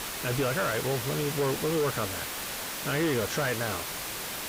and I'd be like, all right, well, let me work, let me work on that. Now right, here you go, try it now.